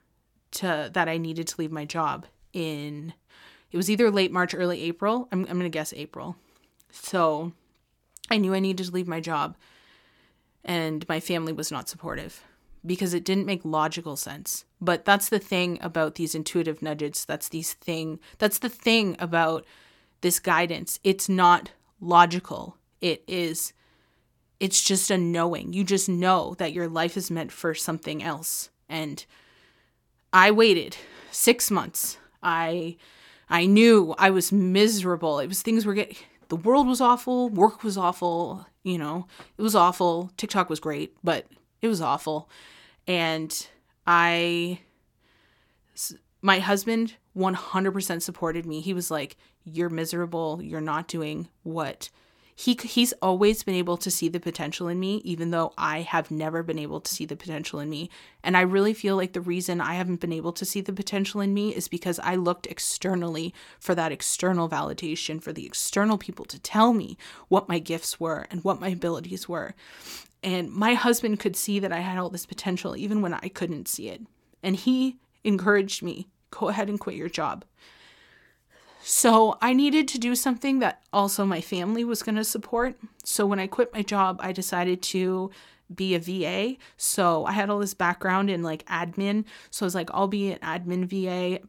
to that i needed to leave my job in it was either late March, early April. I'm, I'm going to guess April. So, I knew I needed to leave my job, and my family was not supportive because it didn't make logical sense. But that's the thing about these intuitive nudges. That's these thing. That's the thing about this guidance. It's not logical. It is. It's just a knowing. You just know that your life is meant for something else. And I waited six months. I. I knew I was miserable. It was things were getting, the world was awful. Work was awful, you know, it was awful. TikTok was great, but it was awful. And I, my husband 100% supported me. He was like, You're miserable. You're not doing what. He, he's always been able to see the potential in me, even though I have never been able to see the potential in me. And I really feel like the reason I haven't been able to see the potential in me is because I looked externally for that external validation, for the external people to tell me what my gifts were and what my abilities were. And my husband could see that I had all this potential, even when I couldn't see it. And he encouraged me go ahead and quit your job. So, I needed to do something that also my family was going to support. So, when I quit my job, I decided to be a VA. So, I had all this background in like admin. So, I was like, I'll be an admin VA